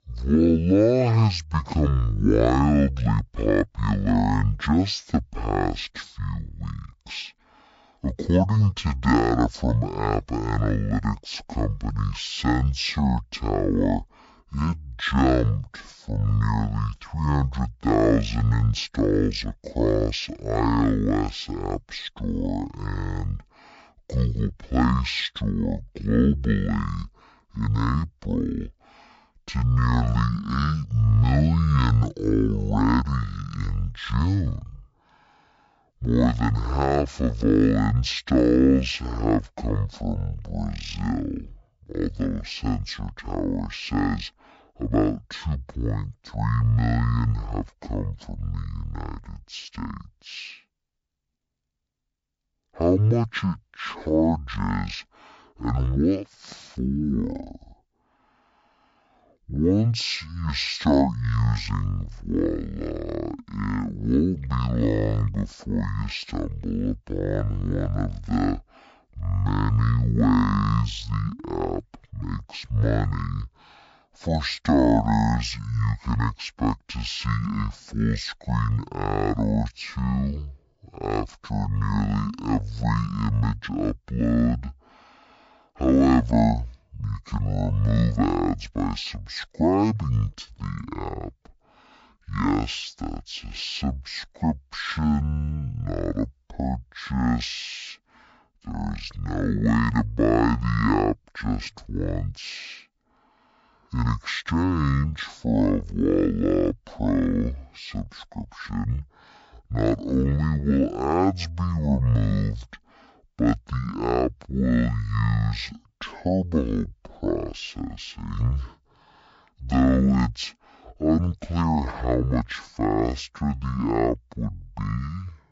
Voila has become wildly popular in just the past few weeks. According to data from app analytics company Sensor Tower, it jumped from nearly 300,000 installs across iOS App Store and Google Play Store globally in April to nearly 8 million already in June. More than half of all installs have come from Brazil, although Sensor Tower says about 2.3 million have come from the United States. How much it charges and what for? Once you start using Voila, it won't be long before you stumble upon one of the many ways the app makes money. For starters, you can expect to see a full screen ad or two after nearly every image upload. However, you can remove ads by subscribing to the app. Yes, that's a subscription, not a purchase. There is no way to buy the app just once. In exchange for a Voila Pro subscription, not only will ads be removed, but the app will use turbo processing. Though it's unclear how much faster the app would be,